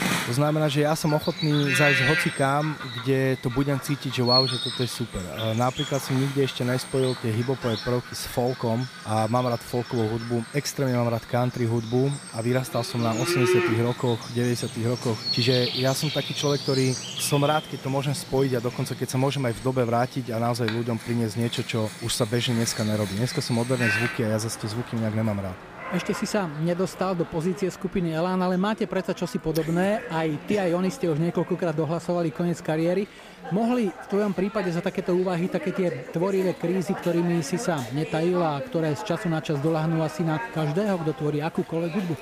To znamená, že ja som ochotný zajsť hoci kam, kde to budem cítiť, že wow, že toto je super. Napríklad som nikdy ešte nespojil tie hibopové prvky s folkom a mám rád folkovú hudbu, extrémne mám rád country hudbu a vyrastal som na 80. rokoch, 90. rokoch. Čiže ja som taký človek, ktorý som rád, keď to môžem spojiť a dokonca keď sa môžem aj v dobe vrátiť a naozaj ľuďom priniesť niečo, čo už sa bežne dneska nerobí. Dneska som moderné zvuky a ja zase tie zvuky nejak nemám rád. Ešte si sa nedostal do pozície skupiny Elan, ale máte predsa čosi podobné. Aj ty, aj oni ste už niekoľkokrát dohlasovali koniec kariéry. Mohli v tvojom prípade za takéto úvahy, také tie tvorivé krízy, ktorými si sa netajila a ktoré z času na čas doľahnú asi na každého, kto tvorí akúkoľvek hudbu?